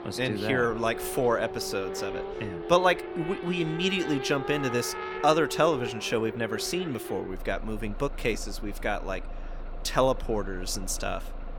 Let's and do that. And hear like four episodes of it. Yeah. But like, we, we immediately jump into this other television show we've never seen before. We've got moving bookcases. We've got like teleporters and stuff.